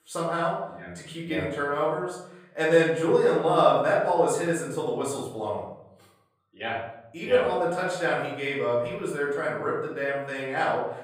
somehow yep. to keep getting yep. turnovers and then julian love that ball is his until the whistle's blown yeah even yeah. on the touchdown he gave up he was there trying to rip the damn thing out